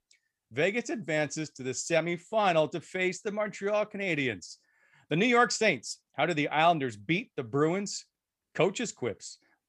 Vegas advances to the semifinal to face the Montreal Canadiens. The New York Saints, how do the Islanders beat the Bruins? Coaches' quips.